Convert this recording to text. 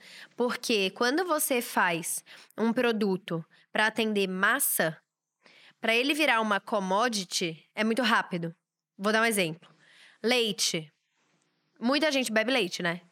porque quando você faz um produto para atender massa para ele virar uma commodity é muito rápido. Vou dar um exemplo: leite. Muita gente bebe leite, né?